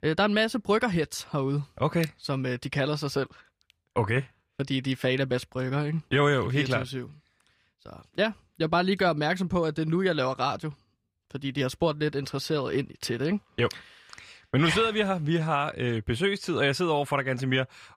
Der er en masse bryggerhæt herude, okay. som uh, de kalder sig selv. Okay. Fordi de er faget af brygger, ikke? Jo, jo, helt, helt klart. Inclusive. Så ja, jeg bare lige gør opmærksom på, at det er nu, jeg laver radio. Fordi de har spurgt lidt interesseret ind til det, ikke? Jo. Men nu sidder vi her, vi har øh, besøgstid, og jeg sidder for dig, Gansimia,